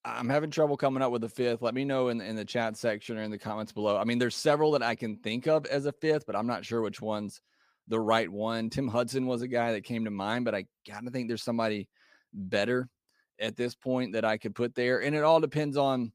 i'm having trouble coming up with a fifth let me know in the, in the chat section or in the comments below i mean there's several that i can think of as a fifth but i'm not sure which one's the right one tim hudson was a guy that came to mind but i gotta think there's somebody better at this point that i could put there and it all depends on